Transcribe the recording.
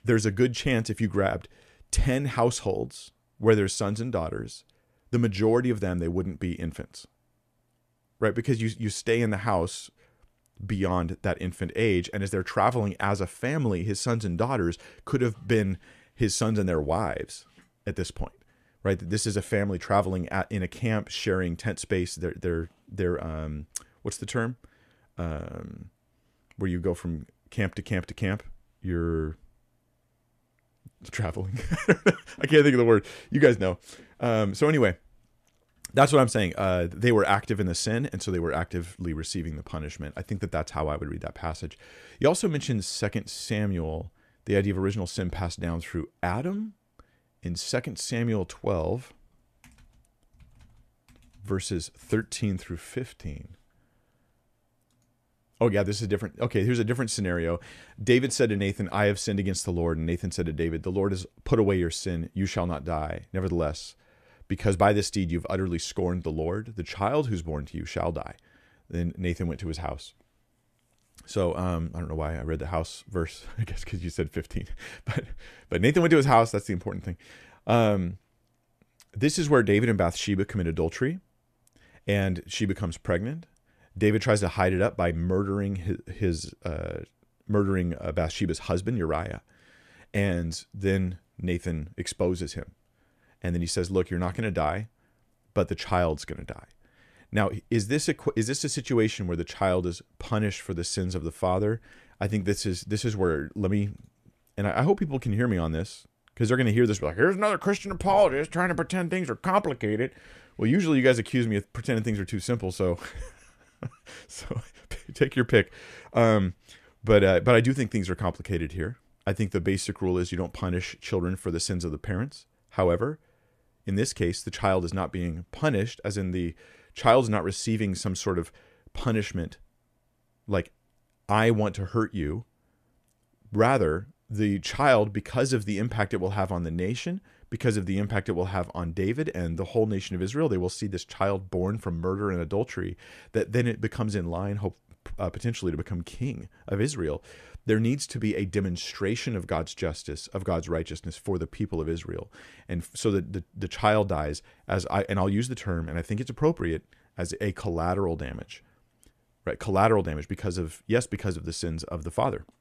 there's a good chance if you grabbed ten households where there's sons and daughters the majority of them they wouldn't be infants Right, because you you stay in the house beyond that infant age and as they're traveling as a family his sons and daughters could have been his sons and their wives at this point right this is a family traveling at in a camp sharing tent space their they're, they're um what's the term um where you go from camp to camp to camp you're traveling i can't think of the word you guys know um so anyway that's what i'm saying uh, they were active in the sin and so they were actively receiving the punishment i think that that's how i would read that passage you also mentioned second samuel the idea of original sin passed down through adam in second samuel 12 verses 13 through 15 oh yeah this is a different okay here's a different scenario david said to nathan i have sinned against the lord and nathan said to david the lord has put away your sin you shall not die nevertheless because by this deed you've utterly scorned the lord the child who's born to you shall die then nathan went to his house so um, i don't know why i read the house verse i guess because you said 15 but, but nathan went to his house that's the important thing um, this is where david and bathsheba commit adultery and she becomes pregnant david tries to hide it up by murdering his, his uh, murdering bathsheba's husband uriah and then nathan exposes him and then he says, "Look, you're not going to die, but the child's going to die." Now, is this a, is this a situation where the child is punished for the sins of the father? I think this is this is where let me, and I hope people can hear me on this because they're going to hear this like, here's another Christian apologist trying to pretend things are complicated. Well, usually you guys accuse me of pretending things are too simple, so so take your pick. Um, but uh, but I do think things are complicated here. I think the basic rule is you don't punish children for the sins of the parents. However in this case the child is not being punished as in the child's not receiving some sort of punishment like i want to hurt you rather the child because of the impact it will have on the nation because of the impact it will have on david and the whole nation of israel they will see this child born from murder and adultery that then it becomes in line hope uh, potentially to become king of israel there needs to be a demonstration of God's justice, of God's righteousness for the people of Israel. And so that the, the child dies, as I and I'll use the term, and I think it's appropriate, as a collateral damage. Right? Collateral damage because of, yes, because of the sins of the father.